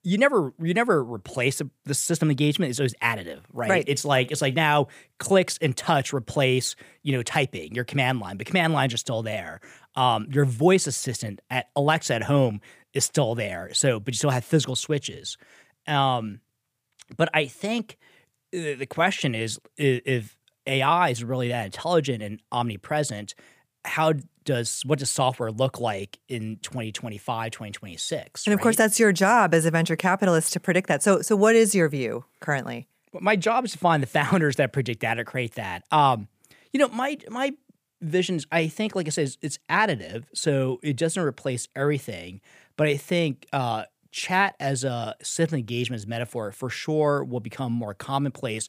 you never you never replace the system engagement, it's always additive, right? right? It's like it's like now clicks and touch replace, you know, typing, your command line, but command lines are still there. Um, your voice assistant at Alexa at home is still there. So but you still have physical switches. Um, but I think the question is if AI is really that intelligent and omnipresent, how does what does software look like in 2025, 2026? And right? of course, that's your job as a venture capitalist to predict that. So, so what is your view currently? My job is to find the founders that predict that or create that. Um, you know, my, my vision is, I think, like I said, it's additive, so it doesn't replace everything. But I think, uh, chat as a simple engagement as a metaphor for sure will become more commonplace